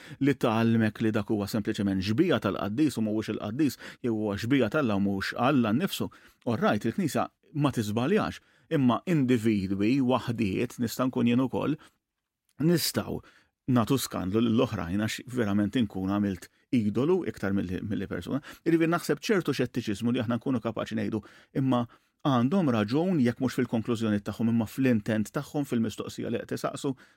li talmek li dak huwa menn ġbija tal għaddis u mawux l għaddis jew huwa tal-la u muwux għalla n-nifsu. Orrajt, right, l-knisja ma tizbaljax, imma individwi, wahdiet, nista nkun jenu koll, nistaw. Natu skandlu l-loħrajna verament inkun għamilt idolu iktar mill-li persona. iri naħseb ċertu xettiċismu li aħna nkunu kapaċi nejdu imma għandhom raġun jekk mux fil-konklużjoni taħħom imma fl intent taħħom fil-mistoqsija li għetis għasu